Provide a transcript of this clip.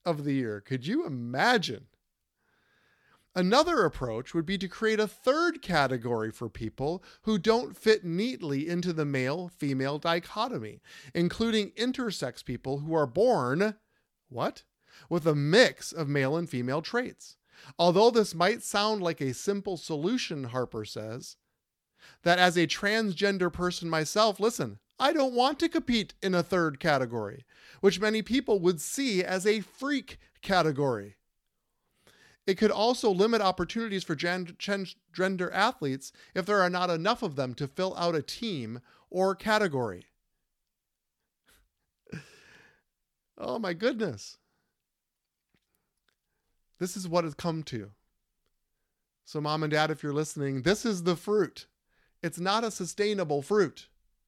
of the year could you imagine Another approach would be to create a third category for people who don't fit neatly into the male female dichotomy, including intersex people who are born what? with a mix of male and female traits. Although this might sound like a simple solution Harper says, that as a transgender person myself, listen, I don't want to compete in a third category, which many people would see as a freak category. It could also limit opportunities for gender athletes if there are not enough of them to fill out a team or category. oh my goodness. This is what it's come to. So, mom and dad, if you're listening, this is the fruit. It's not a sustainable fruit,